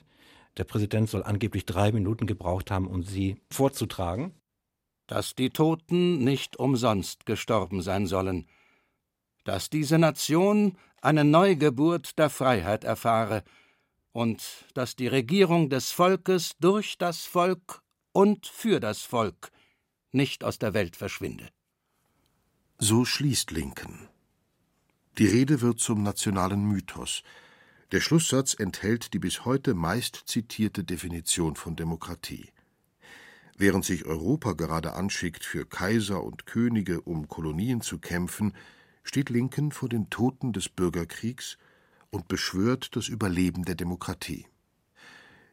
Der Präsident soll angeblich drei Minuten gebraucht haben, um sie vorzutragen: Dass die Toten nicht umsonst gestorben sein sollen. Dass diese Nation eine Neugeburt der Freiheit erfahre. Und dass die Regierung des Volkes durch das Volk und für das Volk nicht aus der Welt verschwinde. So schließt Lincoln. Die Rede wird zum nationalen Mythos. Der Schlusssatz enthält die bis heute meist zitierte Definition von Demokratie. Während sich Europa gerade anschickt, für Kaiser und Könige um Kolonien zu kämpfen, steht Lincoln vor den Toten des Bürgerkriegs. Und beschwört das Überleben der Demokratie.